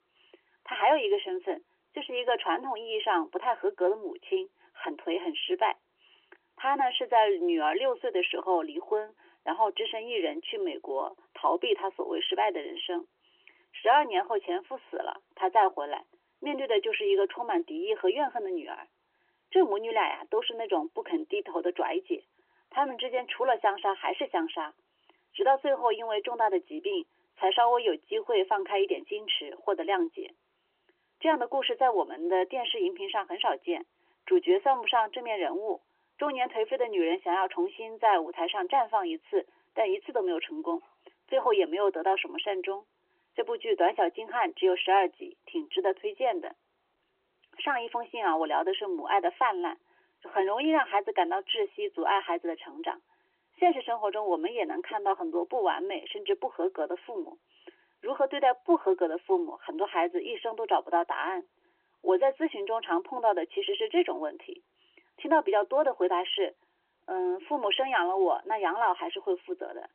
。他还有一个身份，就是一个传统意义上不太合格的母亲，很颓，很失败。她呢是在女儿六岁的时候离婚，然后只身一人去美国逃避她所谓失败的人生。十二年后，前夫死了，她再回来，面对的就是一个充满敌意和怨恨的女儿。这母女俩呀，都是那种不肯低头的拽姐。她们之间除了相杀还是相杀，直到最后因为重大的疾病，才稍微有机会放开一点矜持，获得谅解。这样的故事在我们的电视荧屏上很少见，主角算不上正面人物。中年颓废的女人想要重新在舞台上绽放一次，但一次都没有成功，最后也没有得到什么善终。这部剧短小精悍，只有十二集，挺值得推荐的。上一封信啊，我聊的是母爱的泛滥，很容易让孩子感到窒息，阻碍孩子的成长。现实生活中，我们也能看到很多不完美甚至不合格的父母。如何对待不合格的父母，很多孩子一生都找不到答案。我在咨询中常碰到的其实是这种问题。听到比较多的回答是，嗯，父母生养了我，那养老还是会负责的